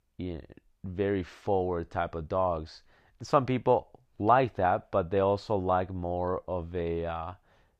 very forward type of dogs. And some people like that, but they also like more of a uh,